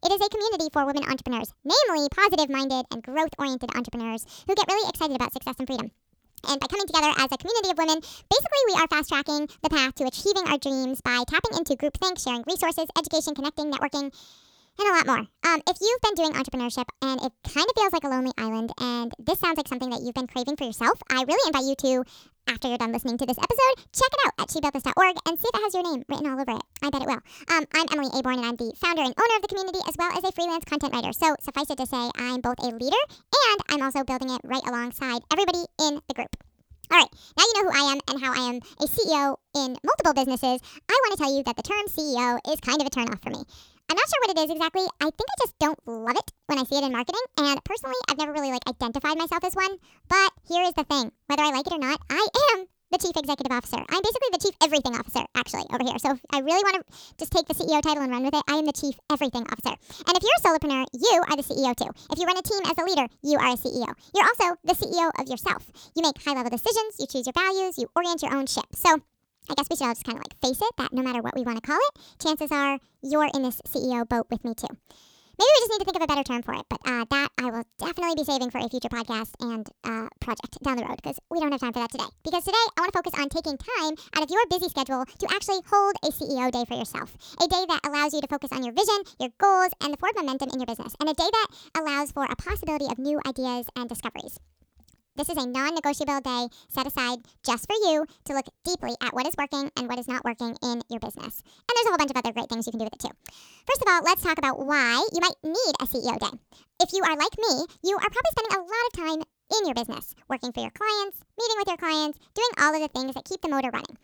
it is a community for women entrepreneurs, namely positive minded and growth oriented entrepreneurs who get really excited about success and freedom. And by coming together as a community of women, basically, we are fast tracking the path to achieving our dreams by tapping into groupthink, sharing resources, education, connecting, networking, and a lot more. Um, if you've been doing entrepreneurship and it kind of feels like a lonely island, and this sounds like something that you've been craving for yourself, I really invite you to. After you're done listening to this episode, check it out at shebuiltthis.org and see if it has your name written all over it. I bet it will. Um, I'm Emily Aborn, and I'm the founder and owner of the community as well as a freelance content writer. So suffice it to say, I'm both a leader and I'm also building it right alongside everybody in the group. All right, now you know who I am and how I am a CEO in multiple businesses i want to tell you that the term ceo is kind of a turnoff for me i'm not sure what it is exactly i think i just don't love it when i see it in marketing and personally i've never really like identified myself as one but here is the thing whether i like it or not i am the chief executive officer. I'm basically the chief everything officer, actually, over here. So if I really want to just take the CEO title and run with it. I am the chief everything officer. And if you're a solopreneur, you are the CEO too. If you run a team as a leader, you are a CEO. You're also the CEO of yourself. You make high level decisions, you choose your values, you orient your own ship. So I guess we should all just kind of like face it that no matter what we want to call it, chances are you're in this CEO boat with me too. Maybe we just need to think of a better term for it, but uh, that I will definitely be saving for a future podcast and uh, project down the road because we don't have time for that today. Because today I want to focus on taking time out of your busy schedule to actually hold a CEO day for yourself. A day that allows you to focus on your vision, your goals, and the forward momentum in your business. And a day that allows for a possibility of new ideas and discoveries. This is a non negotiable day set aside just for you to look deeply at what is working and what is not working in your business. And there's a whole bunch of other great things you can do with it too. First of all, let's talk about why you might need a CEO day. If you are like me, you are probably spending a lot of time in your business, working for your clients, meeting with your clients, doing all of the things that keep the motor running.